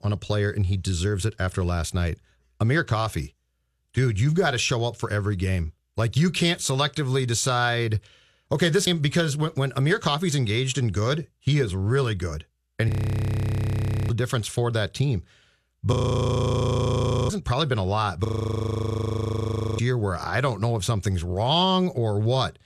on a player, and he deserves it after last night. Amir Coffee. dude, you've got to show up for every game. Like you can't selectively decide, okay. This game because when, when Amir Coffey's engaged and good, he is really good, and of difference for that team. But hasn't probably been a lot. But year where I don't know if something's wrong or what.